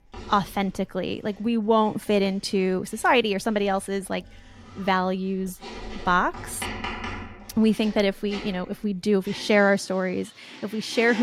authentically, like we won't fit into society or somebody else's like values box. We think that if we, you know, if we do, if we share our stories, if we share